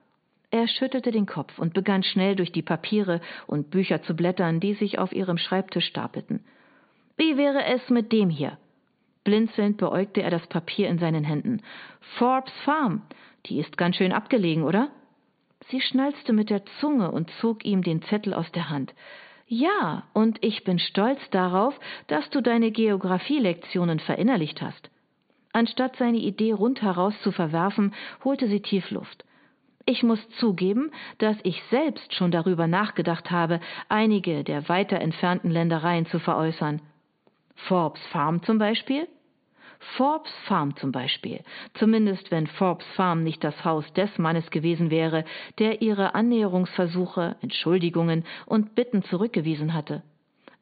Er schüttelte den Kopf und begann schnell durch die Papiere und Bücher zu blättern, die sich auf ihrem Schreibtisch stapelten. Wie wäre es mit dem hier? Blinzelnd beäugte er das Papier in seinen Händen. Forbes Farm. Die ist ganz schön abgelegen, oder? Sie schnalzte mit der Zunge und zog ihm den Zettel aus der Hand. Ja, und ich bin stolz darauf, dass du deine Geographielektionen verinnerlicht hast. Anstatt seine Idee rundheraus zu verwerfen, holte sie tief Luft. Ich muss zugeben, dass ich selbst schon darüber nachgedacht habe, einige der weiter entfernten Ländereien zu veräußern. Forbes Farm zum Beispiel? Forbes Farm zum Beispiel, zumindest wenn Forbes Farm nicht das Haus des Mannes gewesen wäre, der ihre Annäherungsversuche, Entschuldigungen und Bitten zurückgewiesen hatte.